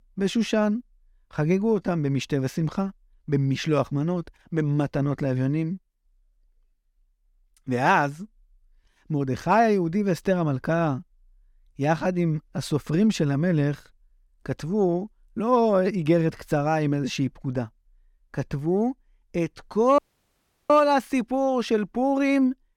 בשושן. חגגו אותם במשתה ושמחה, במשלוח מנות, במתנות לאביונים. ואז מרדכי היהודי ואסתר המלכה, יחד עם הסופרים של המלך, כתבו לא איגרת קצרה עם איזושהי פקודה. כתבו את כל הסיפור של פורים